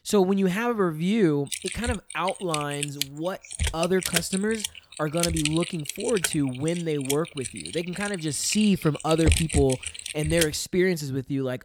So, when you have a review, it kind of outlines what other customers are gonna be looking forward to when they work with you. They can kind of just see from other people and their experiences with you, like,